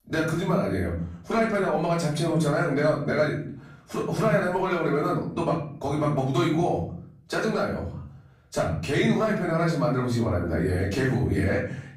내가 그짓말 아니에요. 후라이팬에 엄마가 잡채 놓잖아요. 그럼 내가, 내가 후라이하을해 먹으려고 그러면은 또막 거기 막뭐 묻어있고 짜증나요. 자, 개인 후라이팬을 하나씩 만들어 보시기 바랍니다. 예, 개후, 예.